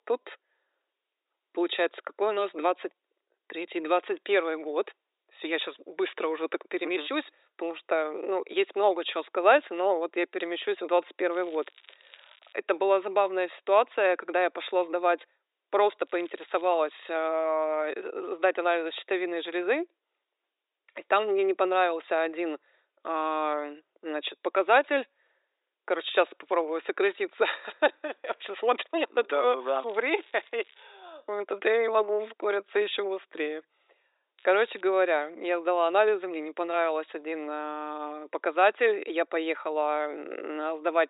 тут получается, какой у нас 23-21 год. Всё, я сейчас быстро уже так перемещусь, mm-hmm. потому что ну, есть много чего сказать, но вот я перемещусь в 21 год. Это была забавная ситуация, когда я пошла сдавать просто поинтересовалась э, сдать анализы щитовидной железы. И там мне не понравился один э, значит, показатель. Короче, сейчас попробую сократиться, я сейчас смотрю на это время, я не могу ускориться еще быстрее. Короче говоря, я сдала анализы, мне не понравился один показатель, я поехала